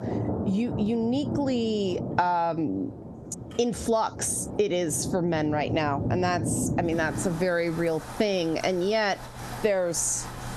you uniquely um, in flux it is for men right now and that's I mean that's a very real thing and yet there's